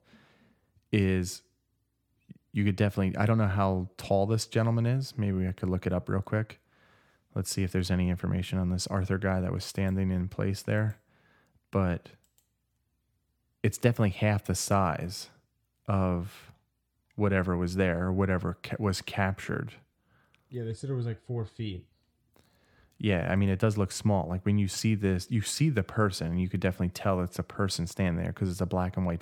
is you could definitely, I don't know how tall this gentleman is. Maybe I could look it up real quick. Let's see if there's any information on this Arthur guy that was standing in place there. But it's definitely half the size of whatever was there, or whatever ca- was captured. Yeah, they said it was like four feet. Yeah, I mean, it does look small. Like when you see this, you see the person, and you could definitely tell it's a person standing there because it's a black and